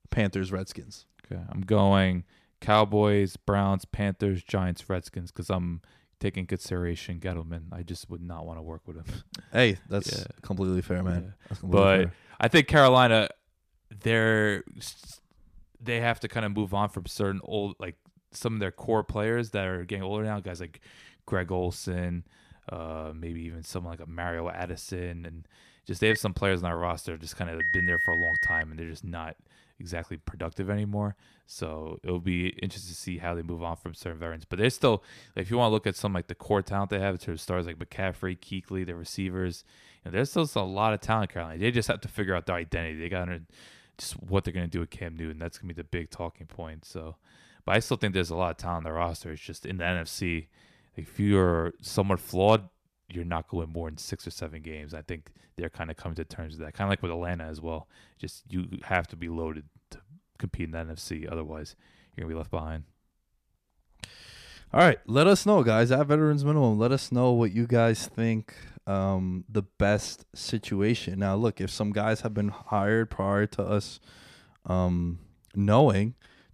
Panthers, Redskins. Okay, I'm going Cowboys, Browns, Panthers, Giants, Redskins because I'm taking consideration, Gettleman. I just would not want to work with him. Hey, that's yeah. completely fair, man. Yeah. That's completely but fair. I think Carolina. They're they have to kind of move on from certain old like some of their core players that are getting older now. Guys like Greg Olson, uh, maybe even someone like a Mario Addison, and just they have some players on our roster that just kind of been there for a long time and they're just not exactly productive anymore. So it'll be interesting to see how they move on from certain veterans. But they're still like, if you want to look at some like the core talent they have, it's sort of stars like McCaffrey, Keekly, the receivers. There's still a lot of talent Carolina. They just have to figure out their identity. They gotta just what they're gonna do with Cam Newton. That's gonna be the big talking point. So but I still think there's a lot of talent on the roster. It's just in the NFC. If you're somewhat flawed, you're not going more than six or seven games. I think they're kind of coming to terms with that. Kind of like with Atlanta as well. Just you have to be loaded to compete in the NFC. Otherwise you're gonna be left behind. All right. Let us know, guys, at Veterans Minimum, let us know what you guys think um the best situation now look if some guys have been hired prior to us um knowing